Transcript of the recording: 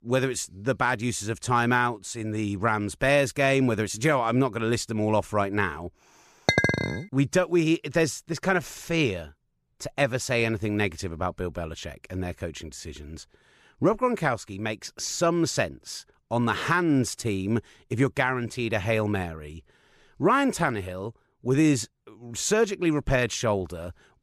whether it's the bad uses of timeouts in the Rams Bears game, whether it's you know what, I'm not going to list them all off right now, we don't we there's this kind of fear to ever say anything negative about Bill Belichick and their coaching decisions. Rob Gronkowski makes some sense. On the hands team, if you're guaranteed a Hail Mary. Ryan Tannehill, with his surgically repaired shoulder,